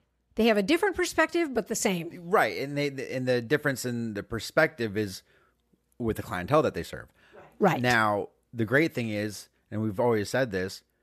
they have a different perspective, but the same, right? And they and the difference in the perspective is with the clientele that they serve, right? Now the great thing is, and we've always said this: